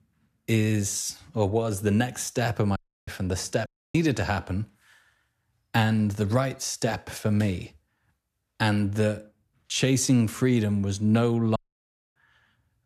is or was the next step of my life and the step needed to happen and the right step for me. And that chasing freedom was no longer